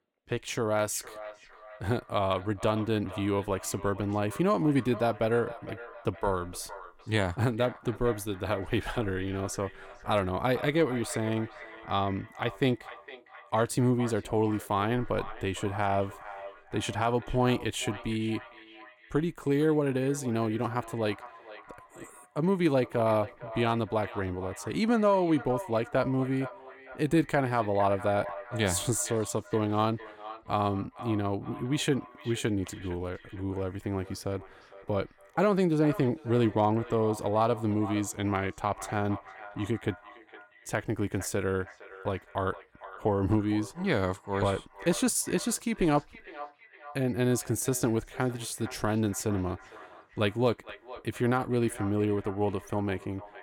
picturesque uh redundant view of like suburban life. You know what movie did that better? Like The Burbs. Yeah. And that The Burbs did that way better, you know. So I don't know. I I get what you're saying. Um I think artsy movies are totally fine, but they should have they should have a point. It should be pretty clear what it is, you know. You don't have to like a movie like uh, Beyond the Black Rainbow, let's say, even though we both like that movie, it did kind of have a lot of that yeah. s- sort of stuff going on. Um, you know, we shouldn't we shouldn't need to Google, it, Google everything like you said, but I don't think there's anything really wrong with those. A lot of the movies in my top ten, you could, could technically consider like art horror movies. Yeah, of course. But it's just it's just keeping up and and is consistent with kind of just the trend in cinema. Like, look. If you're not really familiar with the world of filmmaking,